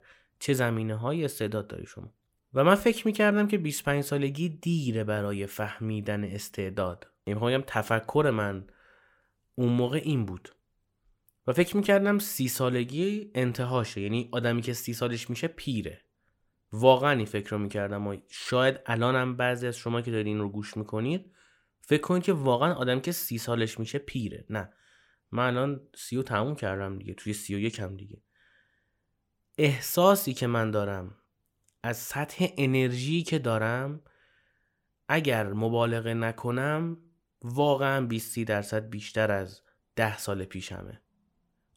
چه زمینه های استعداد داری شما و من فکر می کردم که 25 سالگی دیره برای فهمیدن استعداد یعنی این هایم تفکر من اون موقع این بود و فکر می کردم سی سالگی انتهاشه یعنی آدمی که سی سالش میشه پیره واقعا این فکر رو می کردم و شاید الانم بعضی از شما که دارید این رو گوش میکنید فکر کنید که واقعا آدم که سی سالش میشه پیره نه من الان سی و تموم کردم دیگه توی سی و یکم دیگه احساسی که من دارم از سطح انرژی که دارم اگر مبالغه نکنم واقعا 20 درصد بیشتر از ده سال پیشمه